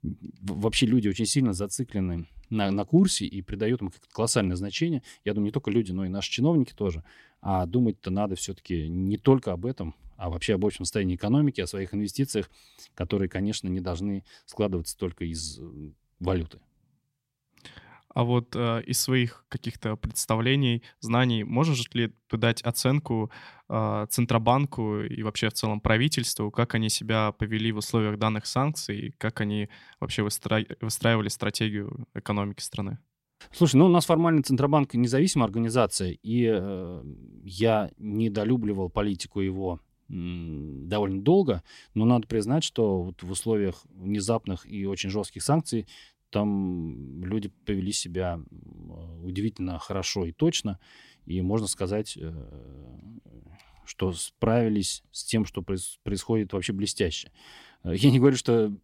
вообще люди очень сильно зациклены на, на курсе и придают им какое-то колоссальное значение. Я думаю, не только люди, но и наши чиновники тоже. А думать-то надо все-таки не только об этом, а вообще об общем состоянии экономики, о своих инвестициях, которые, конечно, не должны складываться только из валюты. А вот э, из своих каких-то представлений, знаний можешь ли ты дать оценку э, центробанку и вообще в целом правительству, как они себя повели в условиях данных санкций и как они вообще выстра... выстраивали стратегию экономики страны? Слушай, ну у нас формально центробанк независимая организация, и э, я недолюбливал политику его м, довольно долго, но надо признать, что вот в условиях внезапных и очень жестких санкций там люди повели себя удивительно хорошо и точно. И можно сказать, что справились с тем, что происходит вообще блестяще. Я не говорю, что